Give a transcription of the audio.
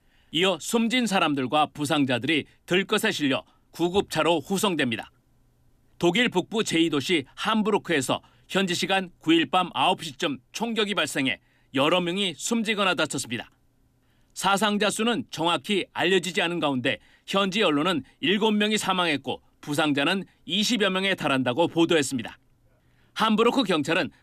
이어 숨진 사람들과 부상자들이 들것에 실려 구급차로 후송됩니다. 독일 북부 제2도시 함부르크에서 현지시간 9일 밤 9시쯤 총격이 발생해 여러 명이 숨지거나 다쳤습니다. 사상자 수는 정확히 알려지지 않은 가운데 현지 언론은 7명이 사망했고 부상자는 20여 명에 달한다고 보도했습니다. 함부르크 경찰은